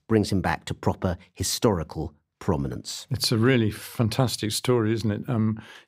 brings him back to proper historical. Prominence. It's a really fantastic story, isn't it? Um,